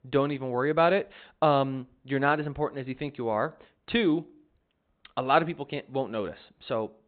don't even worry about it. Um, you're not as important as you think you are. Two, a lot of people can't won't notice. So